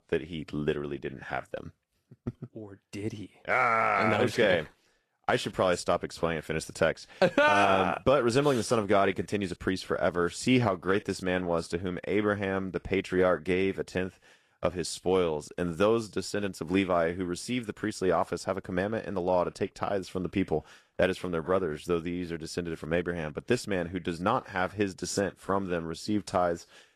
that he literally didn't have them or did he ah, no, okay, okay. I should probably stop explaining and finish the text. um, but resembling the Son of God, he continues a priest forever. See how great this man was to whom Abraham the patriarch gave a tenth of his spoils. And those descendants of Levi who received the priestly office have a commandment in the law to take tithes from the people, that is, from their brothers, though these are descended from Abraham. But this man who does not have his descent from them received tithes